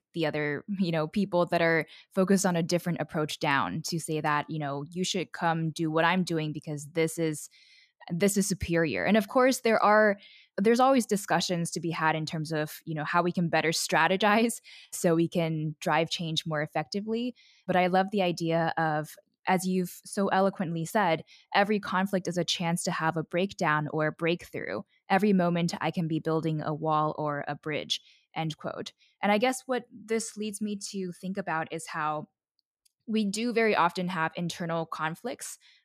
the other you know people that are focused on a different approach down to say that you know you should come do what i'm doing because this is this is superior and of course there are there's always discussions to be had in terms of you know how we can better strategize so we can drive change more effectively but i love the idea of as you've so eloquently said every conflict is a chance to have a breakdown or a breakthrough every moment i can be building a wall or a bridge End quote. And I guess what this leads me to think about is how we do very often have internal conflicts